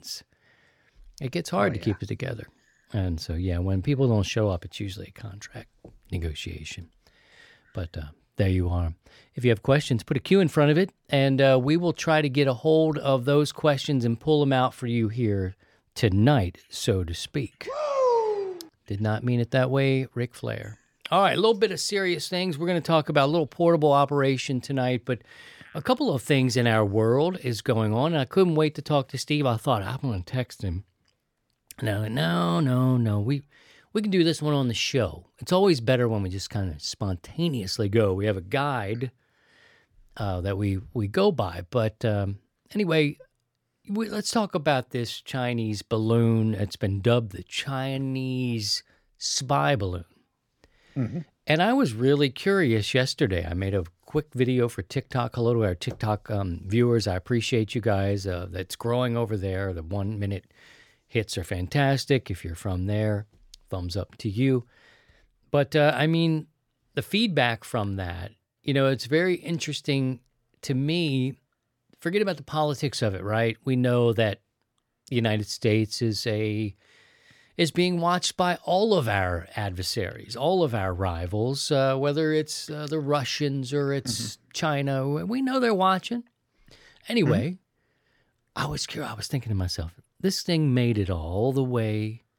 it gets hard oh, to yeah. keep it together. And so, yeah, when people don't show up, it's usually a contract negotiation. But uh, there you are. If you have questions, put a cue in front of it, and uh, we will try to get a hold of those questions and pull them out for you here tonight, so to speak. Did not mean it that way, Rick Flair. All right, a little bit of serious things. We're going to talk about a little portable operation tonight, but a couple of things in our world is going on, and I couldn't wait to talk to Steve. I thought I'm going to text him. No, like, no, no, no. We we can do this one on the show. It's always better when we just kind of spontaneously go. We have a guide uh that we we go by. But um anyway. Let's talk about this Chinese balloon. It's been dubbed the Chinese spy balloon. Mm-hmm. And I was really curious yesterday. I made a quick video for TikTok. Hello to our TikTok um, viewers. I appreciate you guys. That's uh, growing over there. The one minute hits are fantastic. If you're from there, thumbs up to you. But uh, I mean, the feedback from that, you know, it's very interesting to me. Forget about the politics of it, right? We know that the United States is a is being watched by all of our adversaries, all of our rivals, uh, whether it's uh, the Russians or it's mm-hmm. China. We know they're watching. Anyway, mm-hmm. I was curious. I was thinking to myself, this thing made it all the way